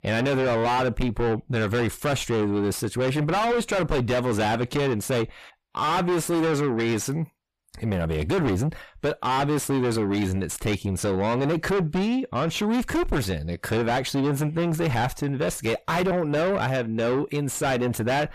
And I know there are a lot of people that are very frustrated with this situation, but I always try to play devil's advocate and say, obviously, there's a reason. It may not be a good reason, but obviously there's a reason it's taking so long, and it could be on Sharif Cooper's end. It could have actually been some things they have to investigate. I don't know; I have no insight into that.